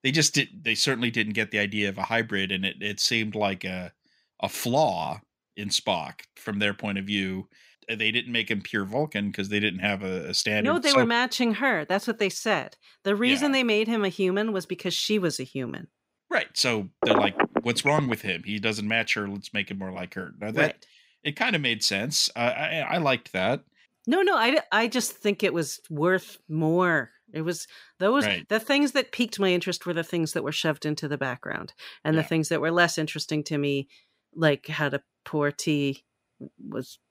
They just did. They certainly didn't get the idea of a hybrid, and it it seemed like a a flaw in Spock from their point of view. They didn't make him pure Vulcan because they didn't have a standard. No, they so- were matching her. That's what they said. The reason yeah. they made him a human was because she was a human. Right. So they're like, what's wrong with him? He doesn't match her. Let's make him more like her. Now that right. It kind of made sense. I, I, I liked that. No, no. I, I just think it was worth more. It was those, right. the things that piqued my interest were the things that were shoved into the background. And yeah. the things that were less interesting to me, like how to poor tea, was